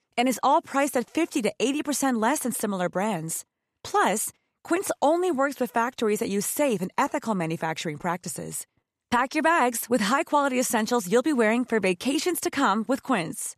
And is all priced at fifty to eighty percent less than similar brands. Plus, Quince only works with factories that use safe and ethical manufacturing practices. Pack your bags with high-quality essentials you'll be wearing for vacations to come with Quince.